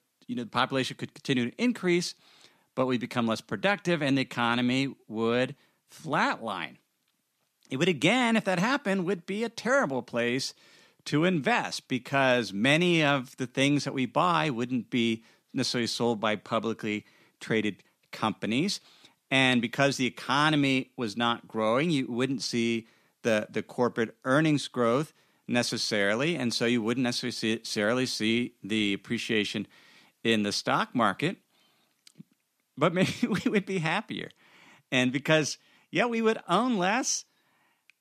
you know the population could continue to increase, but we'd become less productive, and the economy would flatline it would again, if that happened, would be a terrible place to invest because many of the things that we buy wouldn't be necessarily sold by publicly traded companies. and because the economy was not growing, you wouldn't see the, the corporate earnings growth necessarily. and so you wouldn't necessarily see the appreciation in the stock market. but maybe we would be happier. and because, yeah, we would own less.